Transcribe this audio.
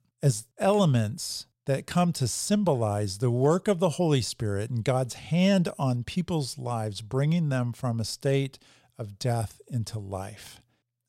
as elements that come to symbolize the work of the Holy Spirit and God's hand on people's lives bringing them from a state of death into life.